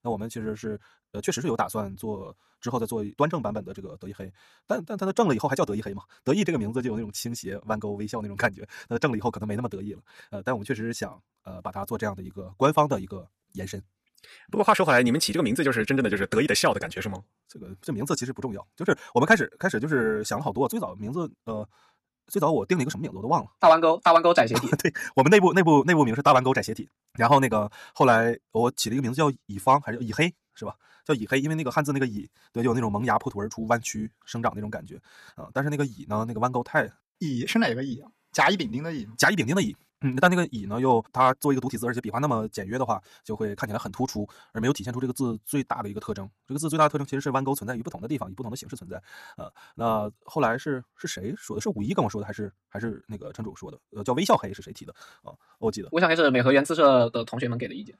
那我们其实是，呃，确实是有打算做，之后再做端正版本的这个得意黑。但但它的正了以后还叫得意黑吗？得意这个名字就有那种倾斜弯钩微笑那种感觉。它的正了以后可能没那么得意了。呃，但我们确实是想，呃，把它做这样的一个官方的一个延伸。不过话说回来，你们起这个名字就是真正的就是得意的笑的感觉是吗？这个这名字其实不重要，就是我们开始开始就是想了好多。最早名字呃，最早我定了一个什么名字我都忘了。大弯钩，大弯钩窄斜体。对，我们内部内部内部名是大弯钩窄斜体。然后那个后来我起了一个名字叫乙方还是乙黑是吧？叫乙黑，因为那个汉字那个乙，对，就有那种萌芽破土而出、弯曲生长那种感觉。但是那个乙呢，那个弯钩太乙是哪个乙啊？甲乙丙丁的乙甲乙丙丁的乙，嗯，但那个乙呢，又它作为一个独体字，而且笔画那么简约的话，就会看起来很突出，而没有体现出这个字最大的一个特征。这个字最大的特征其实是弯钩存在于不同的地方，以不同的形式存在。呃，那后来是是谁说的？是五一跟我说的，还是还是那个陈主说的？呃，叫微笑黑是谁提的啊、哦？我记得微笑黑是美和园自社的同学们给的意见